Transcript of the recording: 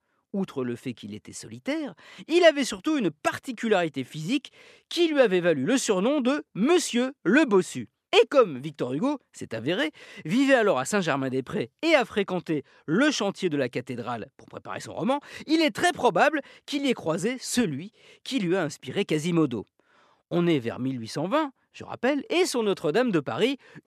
Outre le fait qu'il était solitaire, il avait surtout une particularité physique qui lui avait valu le surnom de Monsieur le Bossu. Et comme Victor Hugo, c'est avéré, vivait alors à Saint-Germain-des-Prés et a fréquenté le chantier de la cathédrale pour préparer son roman, il est très probable qu'il y ait croisé celui qui lui a inspiré Quasimodo. On est vers 1820, je rappelle, et sur Notre-Dame de Paris,